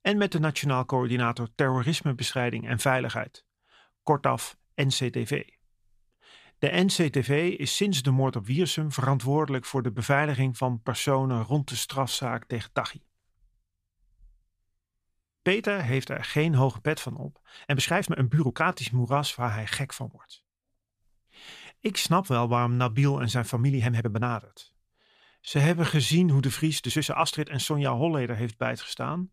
en met de Nationaal Coördinator Terrorismebeschrijding en Veiligheid, kortaf NCTV. De NCTV is sinds de moord op Wiersum verantwoordelijk voor de beveiliging van personen rond de strafzaak tegen Taghi. Peter heeft er geen hoge pet van op en beschrijft me een bureaucratisch moeras waar hij gek van wordt. Ik snap wel waarom Nabil en zijn familie hem hebben benaderd. Ze hebben gezien hoe de Vries de zussen Astrid en Sonja Holleder heeft bijgestaan